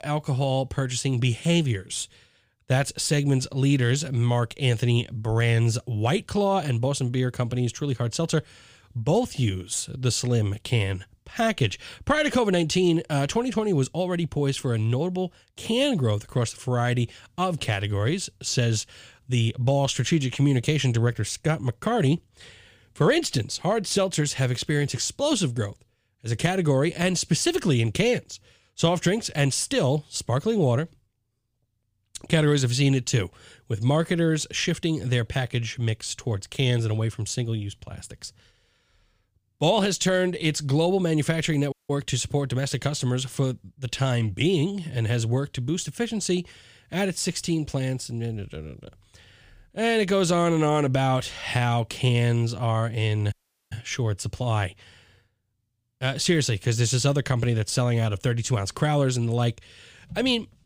alcohol purchasing behaviors. That's segments leaders Mark Anthony Brand's White Claw and Boston Beer Company's Truly Hard Seltzer both use the slim can package. Prior to COVID-19, uh, 2020 was already poised for a notable can growth across a variety of categories, says the Ball Strategic Communication Director Scott McCarty. For instance, hard seltzers have experienced explosive growth as a category, and specifically in cans, soft drinks, and still sparkling water. Categories have seen it too, with marketers shifting their package mix towards cans and away from single use plastics. Ball has turned its global manufacturing network to support domestic customers for the time being and has worked to boost efficiency at its 16 plants. And, da, da, da, da. and it goes on and on about how cans are in short supply. Uh, seriously, because there's this other company that's selling out of 32 ounce growlers and the like. I mean,